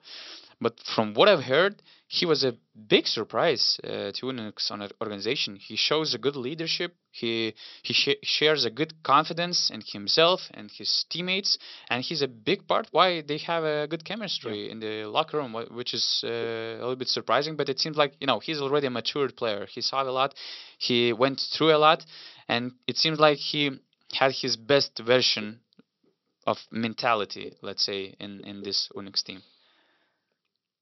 But from what I've heard, he was a big surprise uh, to Unix on an organization. He shows a good leadership. He, he sh- shares a good confidence in himself and his teammates. And he's a big part why they have a good chemistry yeah. in the locker room, which is uh, a little bit surprising. But it seems like, you know, he's already a matured player. He saw a lot. He went through a lot. And it seems like he had his best version. Of mentality, let's say, in, in this Unix team.